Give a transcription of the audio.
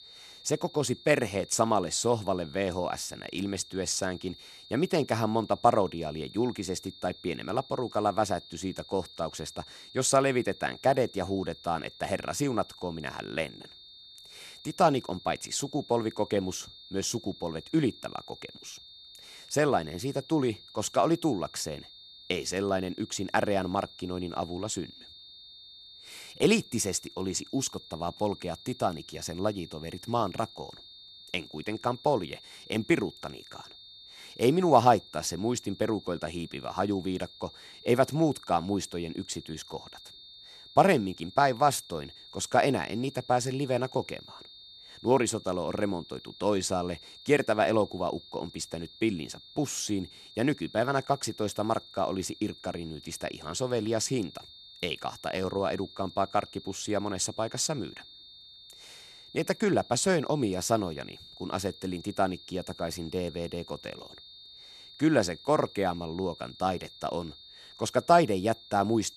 Se kokosi perheet samalle sohvalle VHS-nä ilmestyessäänkin, ja mitenkähän monta parodiaalia julkisesti tai pienemmällä porukalla väsätty siitä kohtauksesta, jossa levitetään kädet ja huudetaan, että herra siunatkoon minähän lennän. Titanic on paitsi sukupolvikokemus, myös sukupolvet ylittävä kokemus. Sellainen siitä tuli, koska oli tullakseen, ei sellainen yksin äreän markkinoinnin avulla synny. Eliittisesti olisi uskottavaa polkea Titanic sen lajitoverit maan rakoon. En kuitenkaan polje, en piruttaniikaan. Ei minua haittaa se muistin perukoilta hiipiva hajuviidakko, eivät muutkaan muistojen yksityiskohdat. Paremminkin päinvastoin, koska enää en niitä pääse livenä kokemaan. Nuorisotalo on remontoitu toisaalle, kiertävä elokuvaukko on pistänyt pillinsä pussiin ja nykypäivänä 12 markkaa olisi irkkarinyytistä ihan sovelias hinta ei kahta euroa edukkaampaa karkkipussia monessa paikassa myydä. Niin että kylläpä söin omia sanojani, kun asettelin Titanikkia takaisin DVD-koteloon. Kyllä se korkeamman luokan taidetta on, koska taide jättää